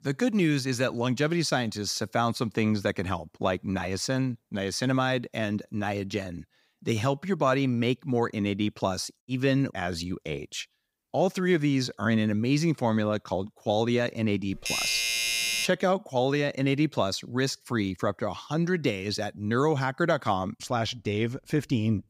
The good news is that longevity scientists have found some things that can help, like niacin, niacinamide, and niagen. They help your body make more NAD plus even as you age. All three of these are in an amazing formula called Qualia NAD. Check out Qualia NAD risk free for up to 100 days at neurohacker.com slash Dave 15